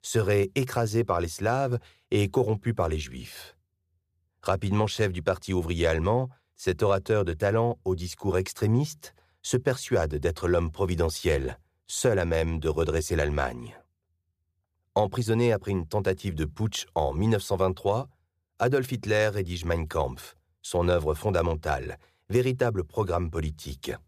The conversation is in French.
serait écrasée par les Slaves et corrompue par les Juifs. Rapidement chef du Parti ouvrier allemand, cet orateur de talent au discours extrémiste se persuade d'être l'homme providentiel, seul à même de redresser l'Allemagne. Emprisonné après une tentative de putsch en 1923, Adolf Hitler rédige Mein Kampf, son œuvre fondamentale, véritable programme politique.